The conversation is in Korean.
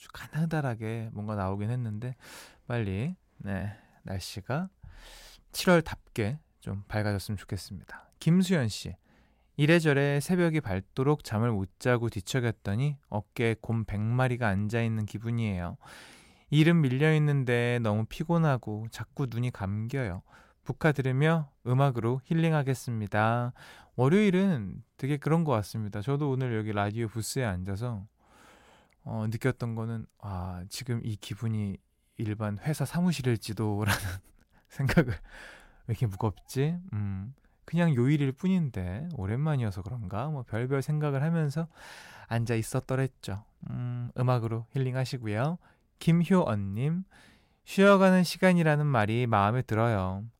가느다랗게 뭔가 나오긴 했는데 빨리 네. 날씨가 7월답게 좀 밝아졌으면 좋겠습니다. 김수연 씨 이래저래 새벽이 밝도록 잠을 못 자고 뒤척였더니 어깨에 곰 100마리가 앉아있는 기분이에요. 일은 밀려있는데 너무 피곤하고 자꾸 눈이 감겨요. 북카 들으며 음악으로 힐링하겠습니다. 월요일은 되게 그런 것 같습니다. 저도 오늘 여기 라디오 부스에 앉아서 어, 느꼈던 거는 아 지금 이 기분이 일반 회사 사무실일지도라는 생각을 왜 이렇게 무겁지? 음 그냥 요일일 뿐인데 오랜만이어서 그런가? 뭐 별별 생각을 하면서 앉아 있었더랬죠. 음, 음악으로 힐링하시고요. 김효언님. 쉬어가는 시간이라는 말이 마음에 들어요.